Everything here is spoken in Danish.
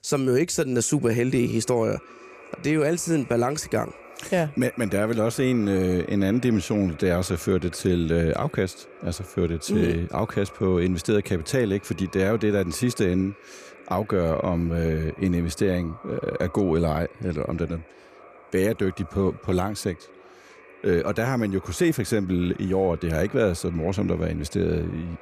som jo ikke sådan er super heldige historier. Og det er jo altid en balancegang. Ja. Men, men der er vel også en, øh, en anden dimension, der er altså fører det til øh, afkast. Altså fører det til mm-hmm. afkast på investeret kapital. ikke? Fordi det er jo det, der den sidste ende afgør, om øh, en investering øh, er god eller ej. Eller om den er bæredygtig på, på lang sigt. Øh, og der har man jo kunne se for eksempel i år, at det har ikke været så morsomt at være investeret i,